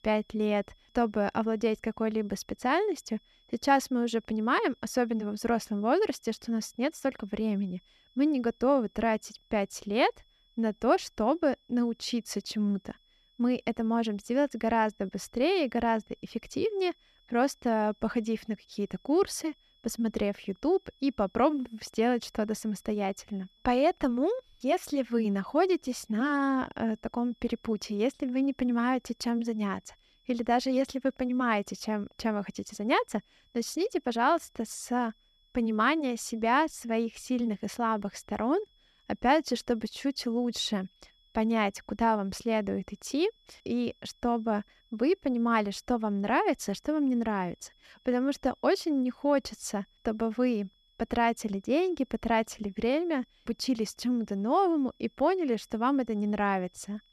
пять лет, чтобы овладеть какой-либо специальностью, сейчас мы уже понимаем, особенно во взрослом возрасте, что у нас нет столько времени. Мы не готовы тратить 5 лет на то, чтобы научиться чему-то. Мы это можем сделать гораздо быстрее и гораздо эффективнее, просто походив на какие-то курсы посмотрев YouTube и попробовав сделать что-то самостоятельно. Поэтому, если вы находитесь на э, таком перепуте, если вы не понимаете, чем заняться, или даже если вы понимаете, чем чем вы хотите заняться, начните, пожалуйста, с понимания себя, своих сильных и слабых сторон, опять же, чтобы чуть лучше понять, куда вам следует идти, и чтобы вы понимали, что вам нравится, а что вам не нравится. Потому что очень не хочется, чтобы вы потратили деньги, потратили время, учились чему-то новому и поняли, что вам это не нравится.